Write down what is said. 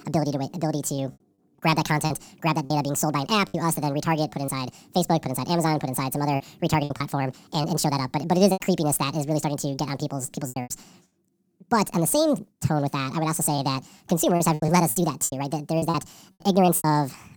ability to wait ability to, Grab that content, grab that data being sold by an app to us to then retarget, put inside Facebook, put inside Amazon, put inside some other retargeting platform, and, and show that up. But but it is that creepiness that is really starting to get on people's people's nerves. But on the same tone with that, I would also say that consumers have really let us do that too, right? That there is that that ignorance of